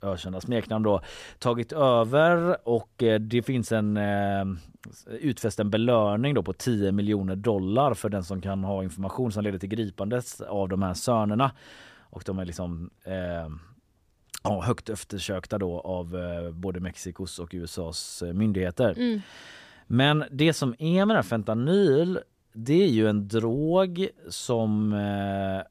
ökända smeknamn då tagit över och det finns en utfäst en belöning då på 10 miljoner dollar för den som kan ha information som leder till gripandet av de här sönerna och de är liksom eh, Ja, högt eftersökta då av både Mexikos och USAs myndigheter. Mm. Men det som är med den här fentanyl, det är ju en drog som